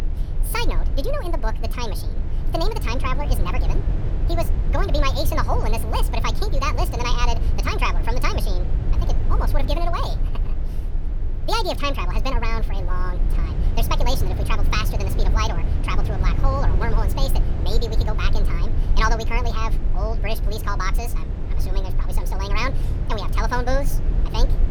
side note did you know in the book the time machine that the name of the time traveler is never given he was going to be my ace in the hole in this list but if i gave you that list and then i added the time traveler from the time machine i think it almost would have given it away The idea of time travel has been around for a long time. There's speculation that if we traveled faster than the speed of light or traveled through a black hole or a wormhole in space that maybe we could go back in time. And although we currently have old British police call boxes, I'm I'm assuming there's probably some still laying around. And we have telephone booths, I think.